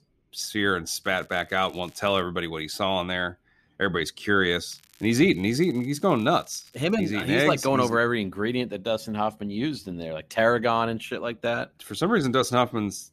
sphere and spat back out. Won't tell everybody what he saw in there. Everybody's curious, and he's eating. He's eating. He's going nuts. Him and, he's, he's like going he's... over every ingredient that Dustin Hoffman used in there, like tarragon and shit like that. For some reason, Dustin Hoffman